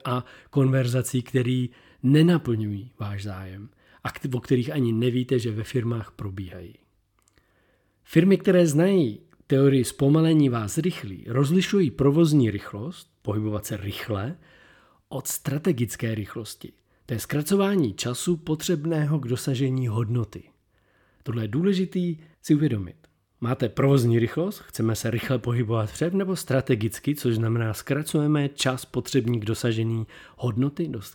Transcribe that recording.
a konverzací, které nenaplňují váš zájem a o kterých ani nevíte, že ve firmách probíhají. Firmy, které znají teorii zpomalení vás rychlí, rozlišují provozní rychlost, pohybovat se rychle, od strategické rychlosti. To je zkracování času potřebného k dosažení hodnoty. Tohle je důležitý si uvědomit. Máte provozní rychlost, chceme se rychle pohybovat vpřed nebo strategicky, což znamená, zkracujeme čas potřebný k dosažení hodnoty,